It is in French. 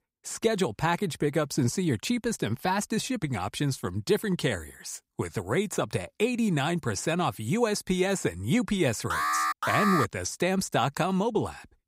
Schedule package pickups and see your cheapest and fastest shipping options from different carriers. With rates up to 89% off USPS and UPS rates. And with the Stamps.com mobile app,